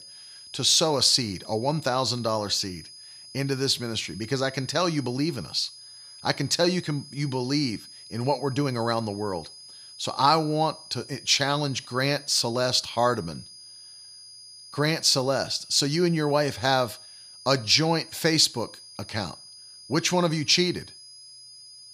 to sow a seed a $1000 seed into this ministry because i can tell you believe in us i can tell you can, you believe in what we're doing around the world so I want to challenge Grant Celeste Hardiman. Grant Celeste, so you and your wife have a joint Facebook account. Which one of you cheated?